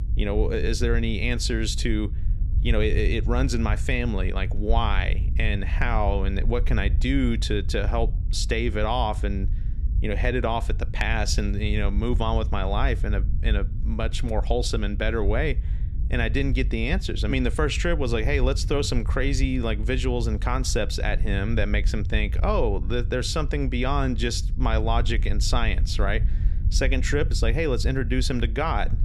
you know, is there any answers to you know it, it runs in my family? Like, why and how and what can I do to to help stave it off and you know, headed off at the pass, and you know, move on with my life in a in a much more wholesome and better way. And I didn't get the answers. I mean, the first trip was like, hey, let's throw some crazy like visuals and concepts at him that makes him think, oh, th- there's something beyond just my logic and science, right? Second trip, it's like, hey, let's introduce him to God,